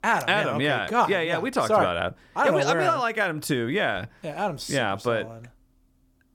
Adam. Yeah. Adam, okay. Yeah. God, yeah, yeah. Adam. We talked Sorry. about Adam. I, yeah, we, I mean, I like Adam too. Yeah. Yeah. Adam's Yeah. Still but